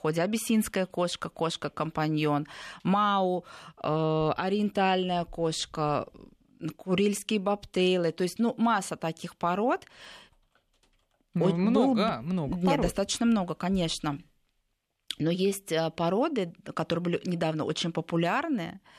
Абиссинская кошка, кошка-компаньон. Мау, ориентальная кошка, курильские бобтейлы. То есть ну, масса таких пород. Вот, много, ну, много. Нет, пород. достаточно много, конечно. Но есть породы, которые были недавно очень популярны,